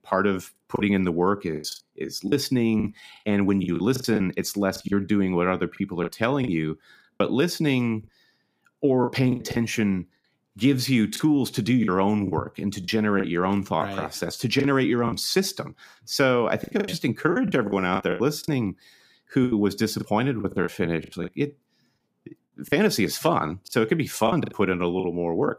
part of putting in the work is is listening, and when you listen, it's less you're doing what other people are telling you, but listening or paying attention gives you tools to do your own work and to generate your own thought right. process to generate your own system. so I think I would right. just encourage everyone out there listening who was disappointed with their finish like it fantasy is fun, so it could be fun to put in a little more